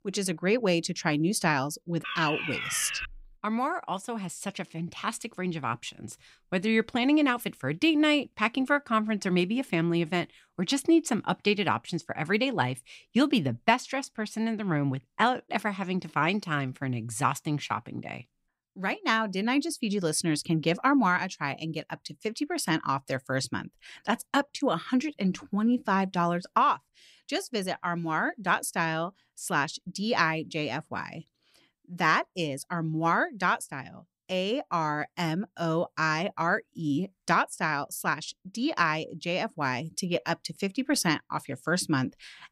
which is a great way to try new styles without waste. Armoire also has such a fantastic range of options. Whether you're planning an outfit for a date night, packing for a conference or maybe a family event, or just need some updated options for everyday life, you'll be the best-dressed person in the room without ever having to find time for an exhausting shopping day. Right now, Didn't I Just Feed listeners can give Armoire a try and get up to 50% off their first month. That's up to $125 off. Just visit armoire.style slash D-I-J-F-Y. That is armoire.style, A-R-M-O-I-R-E dot style slash D-I-J-F-Y to get up to 50% off your first month